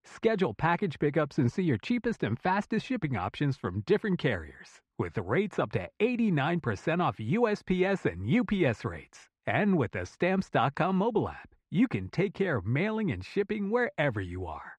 Schedule package pickups and see your cheapest and fastest shipping options from different carriers. With rates up to 89% off USPS and UPS rates. And with the Stamps.com mobile app, you can take care of mailing and shipping wherever you are.